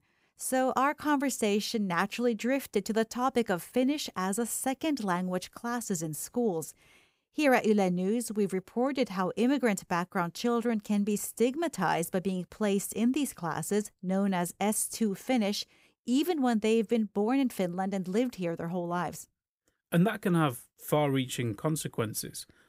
So, our conversation naturally drifted to the topic of Finnish as a second language classes in schools. Here at Ule News, we've reported how immigrant background children can be stigmatized by being placed in these classes, known as S2 Finnish, even when they've been born in Finland and lived here their whole lives. And that can have far reaching consequences.